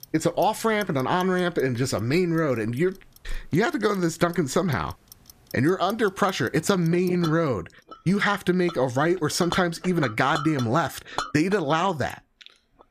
it's an off ramp and an on ramp and just a main road, and you're you have to go to this Dunkin' somehow, and you're under pressure. It's a main road. You have to make a right or sometimes even a goddamn left. They'd allow that.